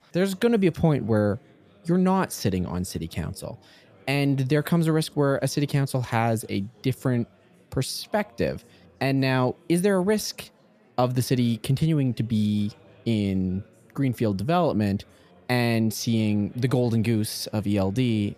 There's going to be a point where you're not sitting on city council. And there comes a risk where a city council has a different perspective. And now, is there a risk? Of the city continuing to be in greenfield development and seeing the golden goose of ELD,